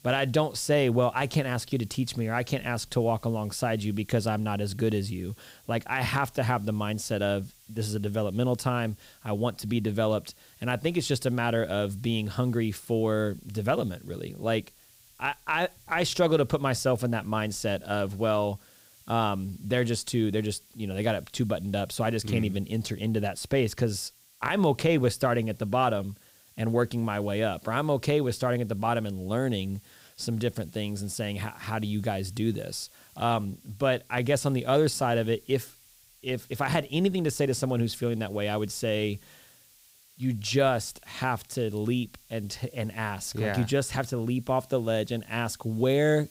but i don't say well i can't ask you to teach me or i can't ask to walk alongside you because i'm not as good as you like i have to have the mindset of this is a developmental time i want to be developed and i think it's just a matter of being hungry for development really like I, I I struggle to put myself in that mindset of well um, they're just too they're just you know they got it too buttoned up so I just can't mm-hmm. even enter into that space because I'm okay with starting at the bottom and working my way up or I'm okay with starting at the bottom and learning some different things and saying how do you guys do this um, but I guess on the other side of it if if if I had anything to say to someone who's feeling that way I would say you just have to leap and and ask yeah. like you just have to leap off the ledge and ask where